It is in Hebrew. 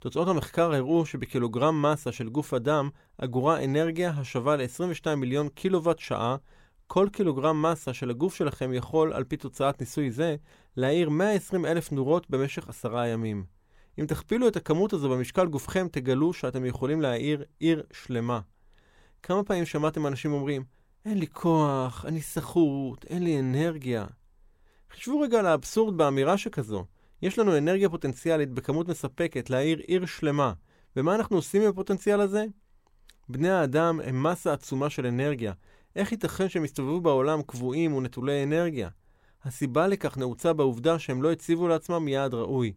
תוצאות המחקר הראו שבקילוגרם מסה של גוף אדם אגורה אנרגיה השווה ל-22 מיליון קילוואט שעה, כל קילוגרם מסה של הגוף שלכם יכול, על פי תוצאת ניסוי זה, להאיר 120 אלף נורות במשך עשרה ימים. אם תכפילו את הכמות הזו במשקל גופכם, תגלו שאתם יכולים להאיר עיר שלמה. כמה פעמים שמעתם אנשים אומרים, אין לי כוח, אני סחוט, אין לי אנרגיה. חשבו רגע על האבסורד באמירה שכזו. יש לנו אנרגיה פוטנציאלית בכמות מספקת להאיר עיר שלמה, ומה אנחנו עושים עם הפוטנציאל הזה? בני האדם הם מסה עצומה של אנרגיה. איך ייתכן שהם יסתובבו בעולם קבועים ונטולי אנרגיה? הסיבה לכך נעוצה בעובדה שהם לא הציבו לעצמם יעד ראוי.